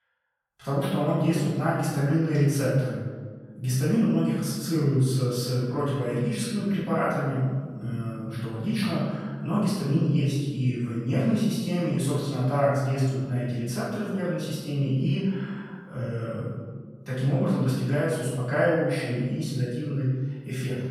потому что он действует на гистаминные рецепторы. Гистамин у многих ассоциируется с противоаллергическими препаратами, что логично, но гистамин есть и в нервной системе, и, собственно, атаракс действует на эти рецепторы в нервной системе, и э, таким образом достигается успокаивающий и седативный эффект.